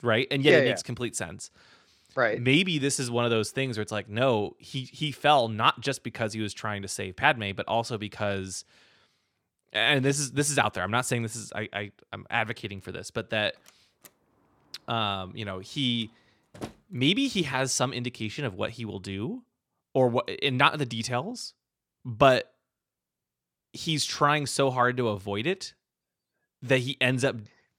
right? And yet yeah, it yeah. makes complete sense. Right? Maybe this is one of those things where it's like, no, he he fell not just because he was trying to save Padme, but also because, and this is this is out there. I'm not saying this is. I, I I'm advocating for this, but that, um, you know, he maybe he has some indication of what he will do, or what, and not in the details, but he's trying so hard to avoid it that he ends up